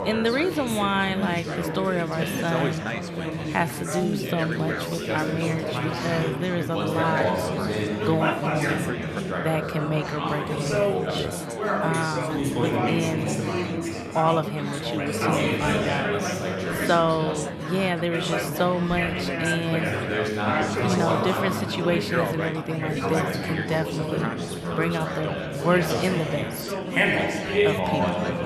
and the reason why like the story of our son has to do so much with our marriage because there is a lot going on that can make or break a marriage yes um within all of him which you will soon find out so, yeah, there is just so much and you know, different situations and everything like this can definitely bring out the worst and the best of people.